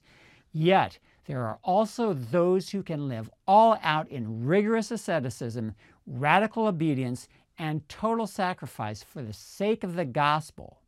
yet there are also those who can live all out in rigorous asceticism, radical obedience, and total sacrifice for the sake of the gospel